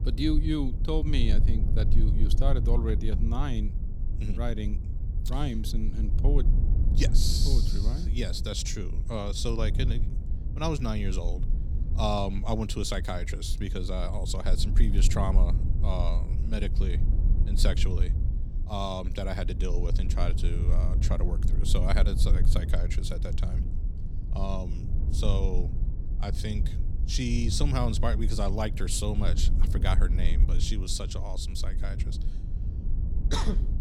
But you, you told me I think that you you started already at nine mm-hmm. writing rhymes and, and poet yes poetry right yes that's true uh, so like in a, when I was nine years old um, I went to a psychiatrist because I also had some previous trauma uh, medically and sexually um, that I had to deal with and try to uh, try to work through so I had a psychiatrist at that time um, so I think. She somehow inspired me because I liked her so much. I forgot her name, but she was such an awesome psychiatrist.